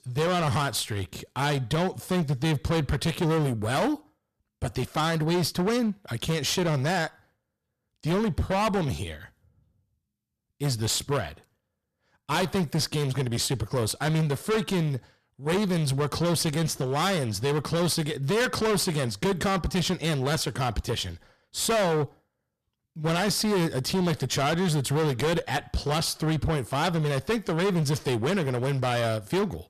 they're on a hot streak. I don't think that they've played particularly well, but they find ways to win. I can't shit on that. The only problem here is the spread. I think this game's going to be super close. I mean, the freaking Ravens were close against the Lions. They were close against. They're close against good competition and lesser competition. So, when I see a, a team like the Chargers that's really good at plus three point five, I mean, I think the Ravens, if they win, are going to win by a field goal.